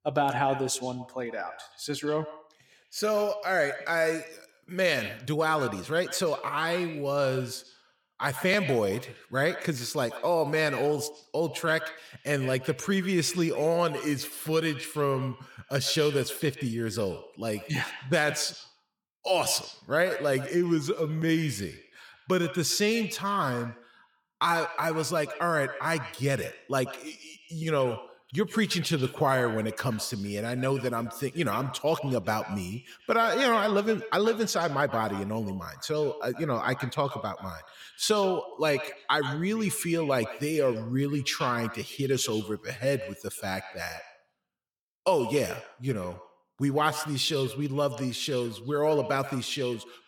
about how this one played out cicero so all right i man dualities right so i was i fanboyed right because it's like oh man old old trek and like the previously on is footage from a show that's 50 years old like yeah. that's awesome right like it was amazing but at the same time i i was like all right i get it like you know you're preaching to the choir when it comes to me and i know that i'm think you know i'm talking about me but i you know i live in i live inside my body and only mine so uh, you know i can talk about mine so like i really feel like they are really trying to hit us over the head with the fact that oh yeah you know we watch these shows. We love these shows. We're all about these shows.